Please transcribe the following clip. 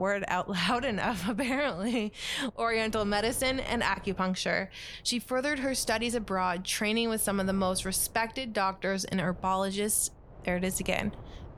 word out loud enough, apparently. Oriental medicine and acupuncture. She furthered her studies abroad, training with some of the most respected doctors and herbologists. There it is again.